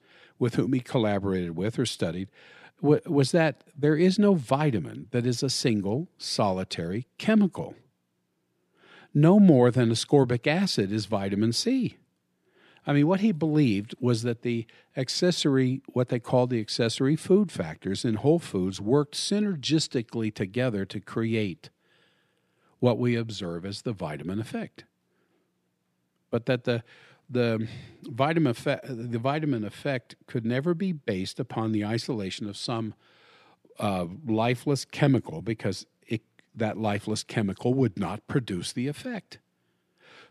with whom he collaborated with or studied w- was that there is no vitamin that is a single solitary chemical no more than ascorbic acid is vitamin C. I mean, what he believed was that the accessory what they call the accessory food factors in whole foods worked synergistically together to create what we observe as the vitamin effect, but that the the vitamin effect, the vitamin effect could never be based upon the isolation of some uh, lifeless chemical because that lifeless chemical would not produce the effect,